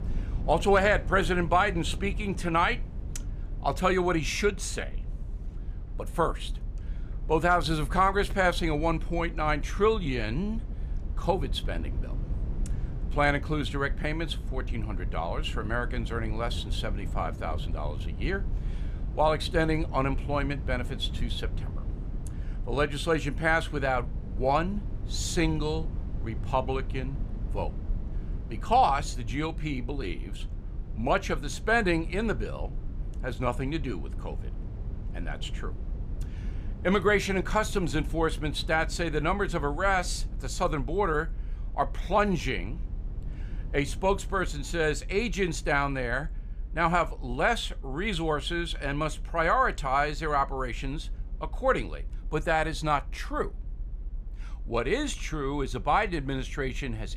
Also ahead, President Biden speaking tonight. I'll tell you what he should say. But first, both houses of Congress passing a $1.9 trillion COVID spending bill. The plan includes direct payments of $1,400 for Americans earning less than $75,000 a year while extending unemployment benefits to September. The legislation passed without one single Republican vote because the GOP believes much of the spending in the bill has nothing to do with COVID. And that's true. Immigration and customs enforcement stats say the numbers of arrests at the southern border are plunging. A spokesperson says agents down there now have less resources and must prioritize their operations accordingly. But that is not true. What is true is the Biden administration has